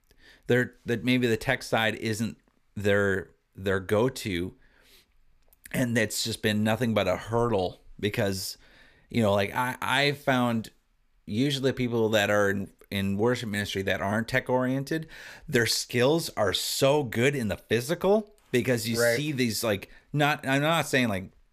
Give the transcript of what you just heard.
they're that maybe the tech side isn't their their go to, and that's just been nothing but a hurdle because, you know, like I I found usually people that are in, in worship ministry that aren't tech oriented their skills are so good in the physical because you right. see these like not i'm not saying like